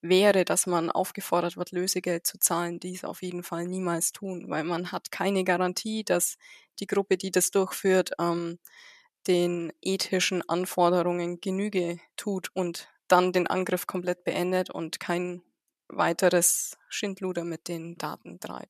wäre, dass man aufgefordert wird, Lösegeld zu zahlen, die es auf jeden Fall niemals tun, weil man hat keine Garantie, dass die Gruppe, die das durchführt, ähm, den ethischen Anforderungen Genüge tut und dann den Angriff komplett beendet und kein weiteres schindluder mit den Daten